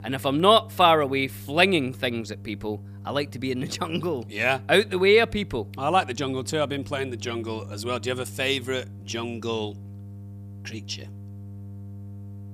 And if I'm not far away flinging things at people, I like to be in the jungle. Yeah. Out the way of people. I like the jungle too. I've been playing the jungle as well. Do you have a favourite jungle creature?